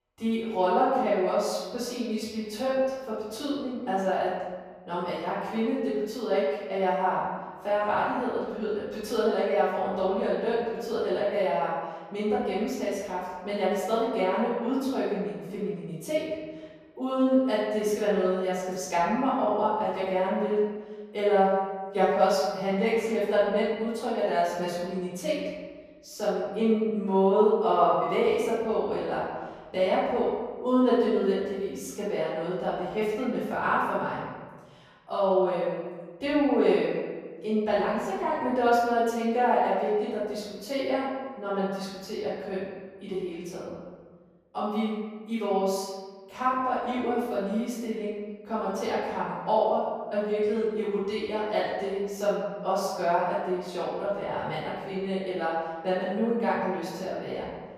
De roller kan jo også på sin vis blive tømt for betydning. Altså, at, Nå, men, at jeg er kvinde, det betyder ikke, at jeg har færre rettigheder. Det betyder heller ikke, at jeg får en dårligere løn. Det betyder heller ikke, at jeg er mindre gennemslagskraft. Men jeg vil stadig gerne udtrykke min femininitet, uden at det skal være noget, jeg skal skamme mig over, at jeg gerne vil, eller jeg kan også have en længsel efter, at mænd udtrykker deres maskulinitet som en måde at bevæge sig på eller være på, uden at det nødvendigvis skal være noget, der er behæftet med fare for mig. Og øhm, det er jo øhm, en balancegang, men det er også noget, jeg tænker er vigtigt at diskutere, når man diskuterer køn i det hele taget. Om vi i vores kamper, iver for ligestilling, kommer til at kamme over og i virkeligheden eroderer alt det, som også gør, at det er sjovt at være mand og kvinde, eller hvad man nu engang har lyst til at være.